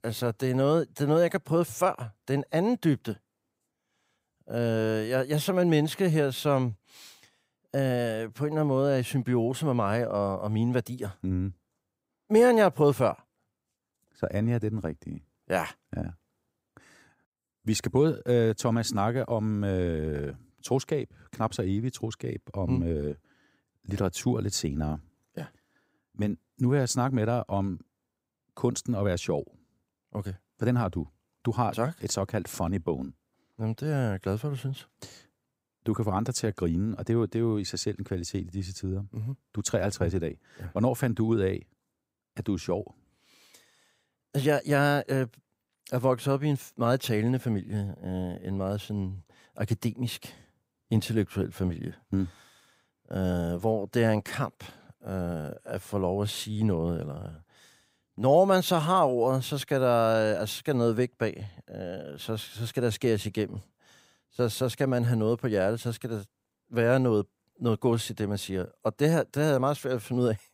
Altså, det er noget, det er noget, jeg ikke har prøvet før. Det er en anden dybde. Øh, jeg, jeg er som en menneske her, som... Øh, på en eller anden måde er i symbiose med mig og, og mine værdier. Mm. Mere end jeg har prøvet før. Så Anja, det er den rigtige. Ja. ja. Vi skal både, uh, Thomas, snakke om uh, troskab, knap så evigt troskab, om mm. uh, litteratur lidt senere. Ja. Men nu vil jeg snakke med dig om kunsten at være sjov. Okay. For den har du. Du har tak. et såkaldt funny bone. Jamen, det er jeg glad for, du synes. Du kan få andre til at grine, og det er, jo, det er jo i sig selv en kvalitet i disse tider. Mm-hmm. Du er 53 mm. i dag. Ja. Hvornår fandt du ud af, at du er sjov? Jeg, jeg øh, er vokset op i en meget talende familie, øh, en meget sådan akademisk intellektuel familie, mm. øh, hvor det er en kamp øh, at få lov at sige noget. Eller, når man så har ordet, så skal der altså, skal noget væk bag, øh, så, så skal der skæres igennem. Så, så skal man have noget på hjertet, så skal der være noget noget gods i det, man siger. Og det, her, det havde jeg meget svært at finde ud af,